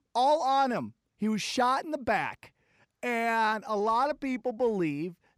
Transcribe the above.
all on him he was shot in the back and a lot of people believe